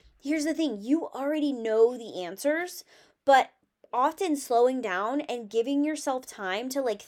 Here's the thing, you already know the answers, but often slowing down and giving yourself time to like